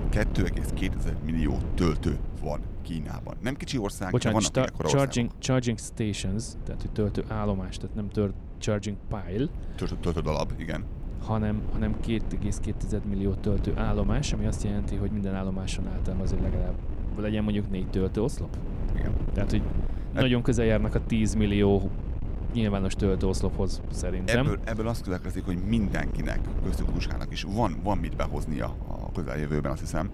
2,2 millió töltő van Kínában. Nem kicsi ország, Bocsánc, de vannak ország. Charging, charging stations, tehát töltőállomás, töltő állomás, tehát nem tör, charging pile. Töltő, Tört, igen. Hanem, hanem 2,2 millió töltő állomás, ami azt jelenti, hogy minden állomáson általában azért legalább legyen mondjuk négy töltő oszlop. Igen. Tehát, hogy nagyon közel járnak a 10 millió nyilvános töltőoszlophoz szerintem. Ebből, ebből azt következik, hogy mindenkinek, köztük az Ushának is van, van mit behoznia a közeljövőben, azt hiszem.